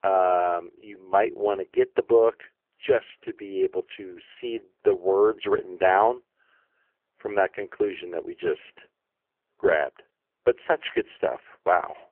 um you might want to get the book just to be able to see the words written down from that conclusion that we just grabbed. But such good stuff. Wow.